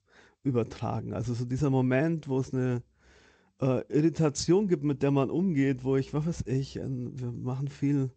übertragen. Also so dieser Moment, wo es eine äh, Irritation gibt, mit der man umgeht, wo ich, was weiß ich, äh, wir machen viel.